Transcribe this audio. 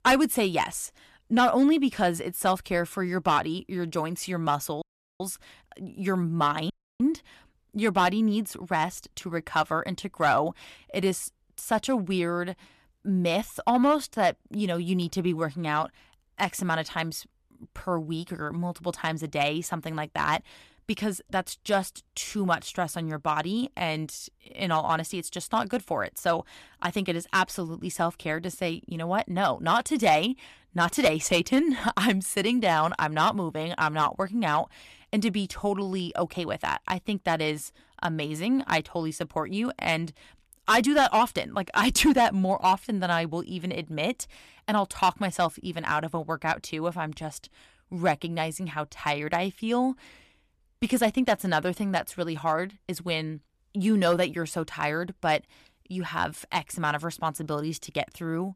I would say yes. Not only because it's self-care for your body, your joints, your muscles, your mind. Your body needs rest to recover and to grow. It is such a weird myth almost that, you know, you need to be working out x amount of times per week or multiple times a day something like that because that's just too much stress on your body and in all honesty it's just not good for it so i think it is absolutely self care to say you know what no not today not today satan i'm sitting down i'm not moving i'm not working out and to be totally okay with that i think that is amazing i totally support you and I do that often. Like, I do that more often than I will even admit. And I'll talk myself even out of a workout too if I'm just recognizing how tired I feel. Because I think that's another thing that's really hard is when you know that you're so tired, but you have X amount of responsibilities to get through